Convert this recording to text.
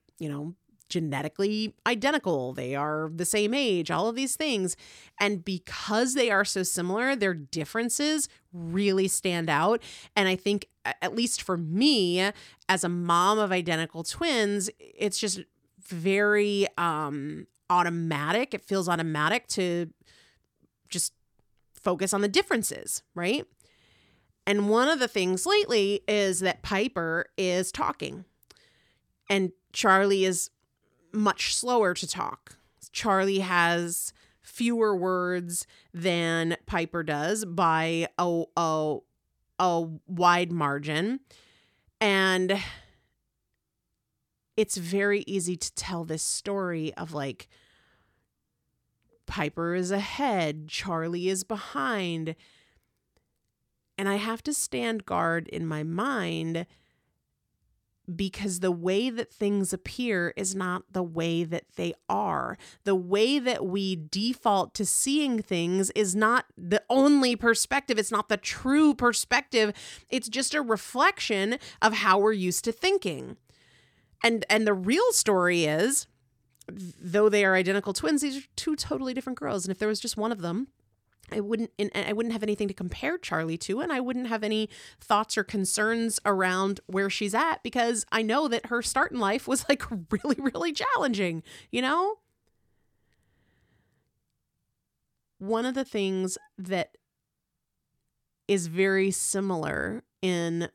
you know, Genetically identical. They are the same age, all of these things. And because they are so similar, their differences really stand out. And I think, at least for me, as a mom of identical twins, it's just very um, automatic. It feels automatic to just focus on the differences, right? And one of the things lately is that Piper is talking and Charlie is. Much slower to talk. Charlie has fewer words than Piper does by a, a, a wide margin. And it's very easy to tell this story of like, Piper is ahead, Charlie is behind. And I have to stand guard in my mind because the way that things appear is not the way that they are the way that we default to seeing things is not the only perspective it's not the true perspective it's just a reflection of how we're used to thinking and and the real story is though they are identical twins these are two totally different girls and if there was just one of them I wouldn't and I wouldn't have anything to compare Charlie to, and I wouldn't have any thoughts or concerns around where she's at because I know that her start in life was like really, really challenging, you know? One of the things that is very similar in